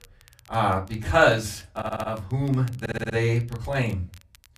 uh, because of whom they proclaim.